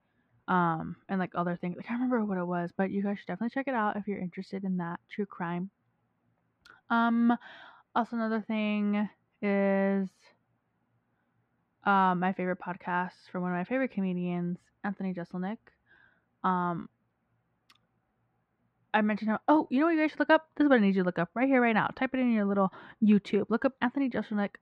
um, and like other things. Like, I can't remember what it was, but you guys should definitely check it out if you're interested in that true crime. Um, also another thing is, uh, my favorite podcast from one of my favorite comedians, Anthony Jeselnik. Um I mentioned how, oh you know what you guys should look up this is what I need you to look up right here right now type it in your little YouTube look up Anthony Justinick